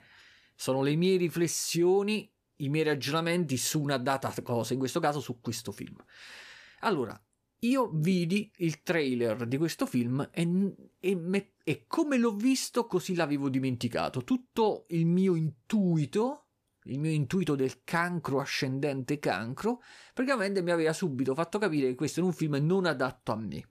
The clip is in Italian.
Sono le mie riflessioni, i miei ragionamenti su una data cosa, in questo caso su questo film. Allora, io vidi il trailer di questo film e, e, me, e come l'ho visto così l'avevo dimenticato. Tutto il mio intuito, il mio intuito del cancro ascendente cancro, praticamente mi aveva subito fatto capire che questo è un film non adatto a me.